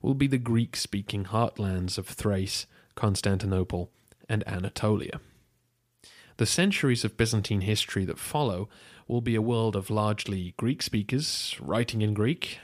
will be the Greek speaking heartlands of Thrace, Constantinople, and Anatolia. The centuries of Byzantine history that follow will be a world of largely Greek speakers, writing in Greek,